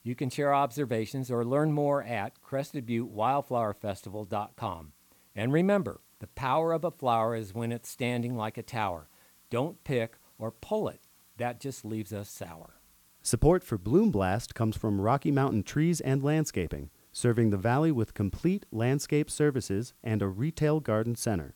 You can share observations or learn more at com. And remember, the power of a flower is when it's standing like a tower. Don't pick or pull it. That just leaves us sour. Support for Bloom Blast comes from Rocky Mountain Trees and Landscaping. Serving the Valley with complete landscape services and a retail garden center.